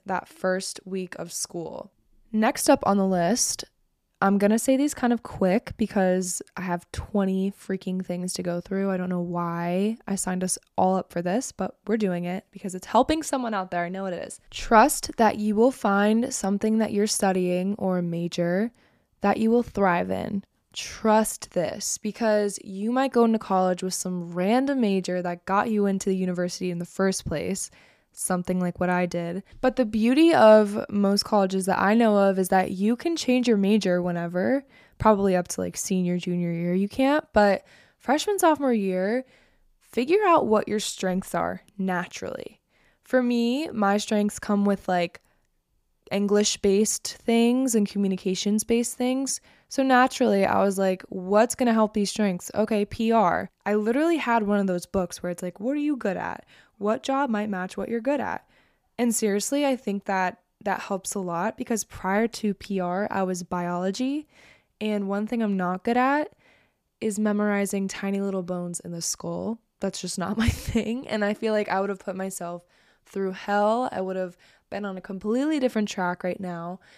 that first week of school. Next up on the list, I'm gonna say these kind of quick because I have 20 freaking things to go through. I don't know why I signed us all up for this, but we're doing it because it's helping someone out there. I know it is. Trust that you will find something that you're studying or a major that you will thrive in. Trust this because you might go into college with some random major that got you into the university in the first place. Something like what I did. But the beauty of most colleges that I know of is that you can change your major whenever, probably up to like senior, junior year, you can't. But freshman, sophomore year, figure out what your strengths are naturally. For me, my strengths come with like English based things and communications based things. So naturally, I was like, what's gonna help these strengths? Okay, PR. I literally had one of those books where it's like, what are you good at? What job might match what you're good at? And seriously, I think that that helps a lot because prior to PR, I was biology. And one thing I'm not good at is memorizing tiny little bones in the skull. That's just not my thing. And I feel like I would have put myself through hell. I would have been on a completely different track right now.